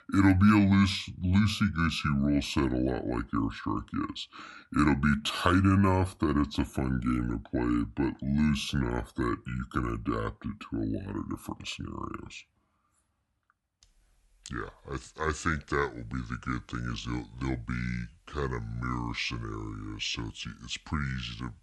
It'll be a loose, loosey goosey rule set, a lot like Airstrike is. It'll be tight enough that it's a fun game to play, but loose enough that you can adapt it to a lot of different scenarios. Yeah, I, th- I think that will be the good thing is they'll, they'll be kind of mirror scenarios. So it's, it's pretty easy to